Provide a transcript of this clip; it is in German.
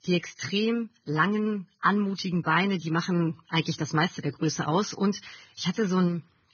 die extrem langen, anmutigen Beine, die machen eigentlich das meiste der Größe aus. Und ich hatte so ein